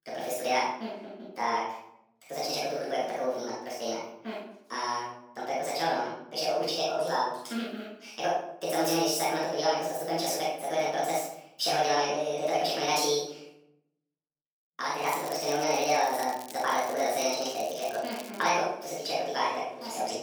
do profi studia, hmm. tak, tak, to začneš jako tu hudbu jako takovou vnímat prostě jinak. Hmm. A tam to jako začalo, no. Takže o, určitě jako obří váhu. Mm-hmm. Jako teď samozřejmě, když se jako na to podívám jako s odstupem času, tak celkově ten proces všeho dělám, je, je to jako všechno jinačí. Ale tehdy jsem to prostě neuměl, nevěděl a za, za pár let to bude zase jinačí než teď. Takže jako, mm-hmm. ale jako co se týče jako té tý váhy, tak určitě Jasně. obří,